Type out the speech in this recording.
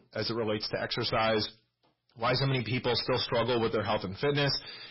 as it relates to exercise, why so many people still struggle with their health and fitness,